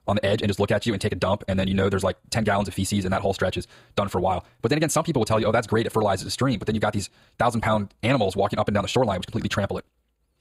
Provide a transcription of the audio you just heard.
On the edge, and just look at you and take a dump, and then you know there's like 10 gallons of feces, and that whole stretch is done for a while. But then again, some people will tell you, oh, that's great, it fertilizes the stream. But then you've got these thousand pound animals walking up and down the shoreline, which completely trample it.